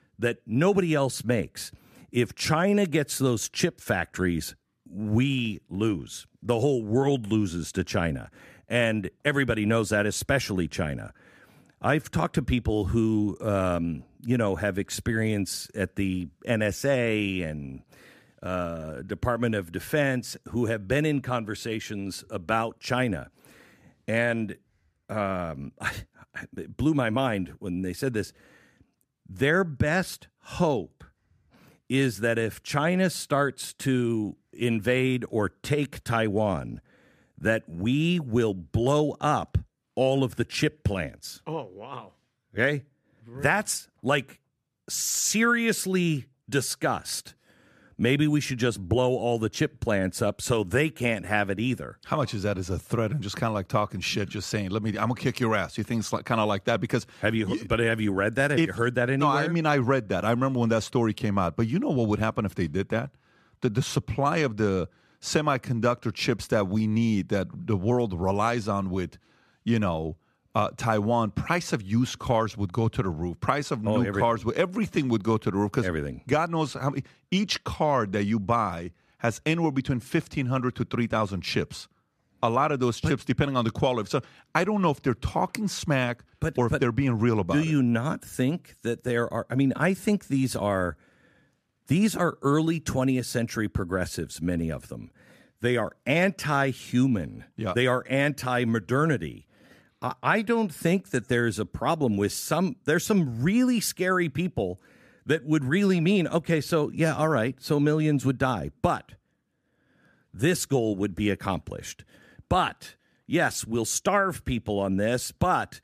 that nobody else makes. If China gets those chip factories. We lose. The whole world loses to China. And everybody knows that, especially China. I've talked to people who, um, you know, have experience at the NSA and uh, Department of Defense who have been in conversations about China. And um, it blew my mind when they said this. Their best hope. Is that if China starts to invade or take Taiwan, that we will blow up all of the chip plants? Oh, wow. Okay. That's like seriously discussed. Maybe we should just blow all the chip plants up so they can't have it either. How much is that as a threat and just kind of like talking shit just saying, "Let me I'm gonna kick your ass." You think it's like, kind of like that because Have you, you but have you read that? Have it, you heard that anywhere? No, I mean, I read that. I remember when that story came out. But you know what would happen if they did that? the, the supply of the semiconductor chips that we need that the world relies on with, you know, uh, Taiwan, price of used cars would go to the roof. Price of oh, new everything. cars, everything would go to the roof. Everything. God knows how many. Each car that you buy has anywhere between 1,500 to 3,000 chips. A lot of those chips, but, depending on the quality. So I don't know if they're talking smack but, or but, if they're being real about do it. Do you not think that there are. I mean, I think these are, these are early 20th century progressives, many of them. They are anti human, yeah. they are anti modernity i don't think that there is a problem with some there's some really scary people that would really mean okay so yeah all right so millions would die but this goal would be accomplished but yes we'll starve people on this but